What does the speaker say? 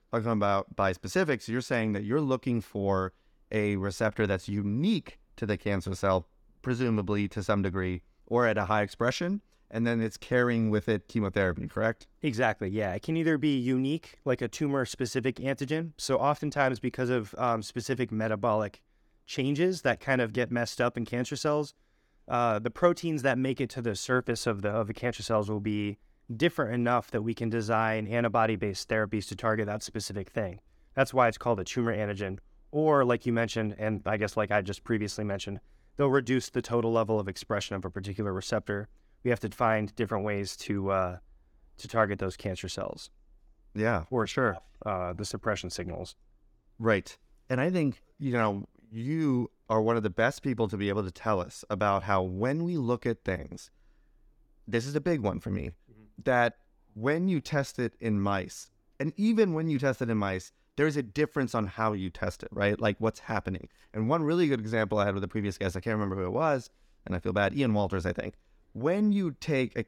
talking about bispecifics you're saying that you're looking for a receptor that's unique to the cancer cell presumably to some degree or at a high expression, and then it's carrying with it chemotherapy. Correct. Exactly. Yeah, it can either be unique, like a tumor-specific antigen. So oftentimes, because of um, specific metabolic changes that kind of get messed up in cancer cells, uh, the proteins that make it to the surface of the of the cancer cells will be different enough that we can design antibody-based therapies to target that specific thing. That's why it's called a tumor antigen. Or like you mentioned, and I guess like I just previously mentioned. They'll reduce the total level of expression of a particular receptor. We have to find different ways to uh, to target those cancer cells. Yeah, for uh, sure. Uh, the suppression signals, right? And I think you know you are one of the best people to be able to tell us about how when we look at things. This is a big one for me, that when you test it in mice, and even when you test it in mice. There is a difference on how you test it, right? Like what's happening. And one really good example I had with a previous guest, I can't remember who it was, and I feel bad Ian Walters, I think. When you take a